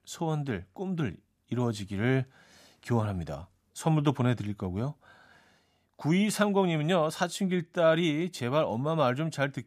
소원들 꿈들 이루어지기를 기원합니다 선물도 보내드릴 거고요. 구2삼0님은요 사춘기 딸이 제발 엄마 말좀잘